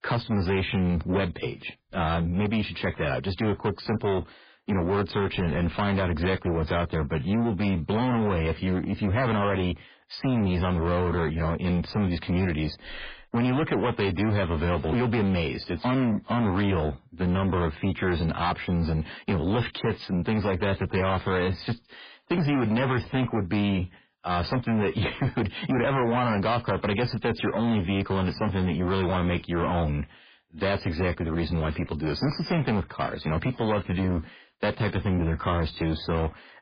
customization web page uh, maybe you should check that out just do a quick simple you know word search and, and find out exactly what's out there but you will be blown away if you if you haven't already seen these on the road or you know in some of these communities when you look at what they do have available you'll be amazed it's un- unreal the number of features and options and you know lift kits and things like that that they offer it's just things that you would never think would be uh, something that you'd you'd ever want on a golf cart, but I guess if that's your only vehicle and it's something that you really want to make your own, that's exactly the reason why people do this. And it's the same thing with cars. You know, people love to do that type of thing to their cars too. So